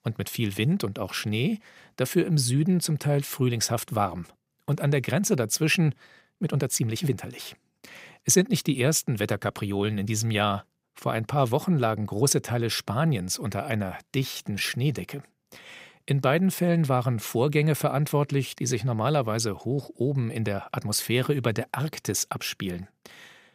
und mit viel Wind und auch Schnee, dafür im Süden zum Teil frühlingshaft warm und an der Grenze dazwischen mitunter ziemlich winterlich. Es sind nicht die ersten Wetterkapriolen in diesem Jahr, vor ein paar Wochen lagen große Teile Spaniens unter einer dichten Schneedecke. In beiden Fällen waren Vorgänge verantwortlich, die sich normalerweise hoch oben in der Atmosphäre über der Arktis abspielen.